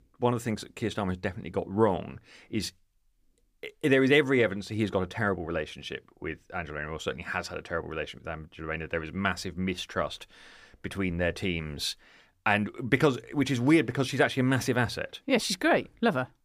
one of the things that Keir Starmer has definitely got wrong is there is every evidence that he's got a terrible relationship with Angelina, or certainly has had a terrible relationship with Angelina. There is massive mistrust between their teams, and because which is weird because she's actually a massive asset. Yeah, she's great. Love her,